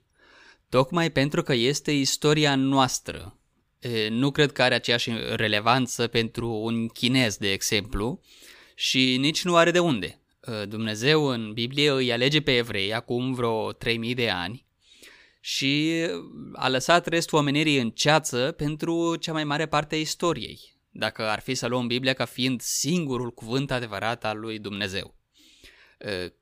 tocmai pentru că este istoria noastră. Nu cred că are aceeași relevanță pentru un chinez, de exemplu, și nici nu are de unde. Dumnezeu în Biblie îi alege pe evrei acum vreo 3000 de ani și a lăsat restul omenirii în ceață pentru cea mai mare parte a istoriei, dacă ar fi să luăm Biblia ca fiind singurul cuvânt adevărat al lui Dumnezeu.